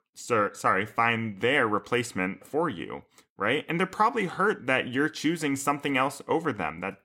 sir sorry find their replacement for you right and they're probably hurt that you're choosing something else over them that